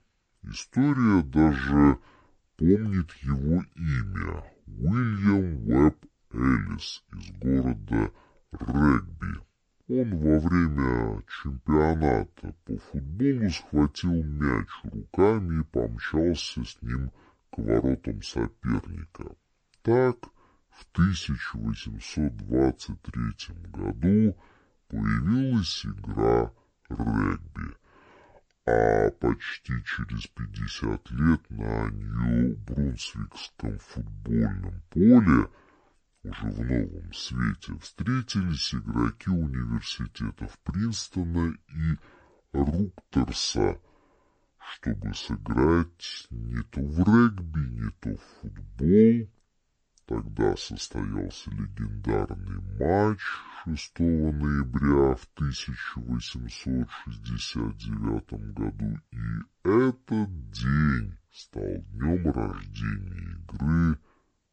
История даже помнит его имя – Уильям Уэбб Эллис из города Регби, он во время чемпионата по футболу схватил мяч руками и помчался с ним к воротам соперника. Так в 1823 году появилась игра регби. А почти через 50 лет на Нью-Брунсвикском футбольном поле уже в новом свете встретились игроки университетов Принстона и Руктерса, чтобы сыграть не то в регби, не то в футбол. Тогда состоялся легендарный матч 6 ноября в 1869 году, и этот день стал днем рождения игры